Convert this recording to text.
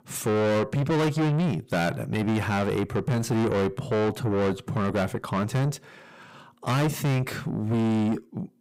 for people like you and me that maybe have a propensity or a pull towards pornographic content. I think we,